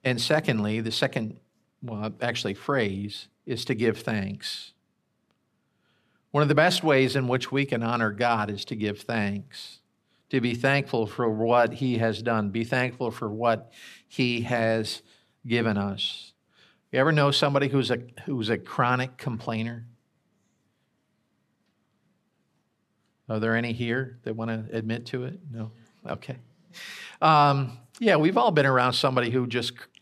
And secondly, the second well actually phrase is to give thanks. One of the best ways in which we can honor God is to give thanks. To be thankful for what he has done. Be thankful for what he has given us. You ever know somebody who's a who's a chronic complainer? Are there any here that want to admit to it? No. Okay. Um, yeah, we've all been around somebody who just c-